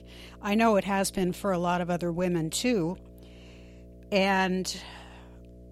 i know it has been for a lot of other women too and